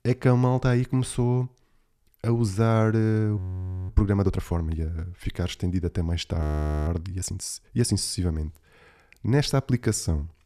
é que a malta aí começou a usar o programa de outra forma e a ficar estendido até mais tarde e assim, e assim sucessivamente nesta aplicação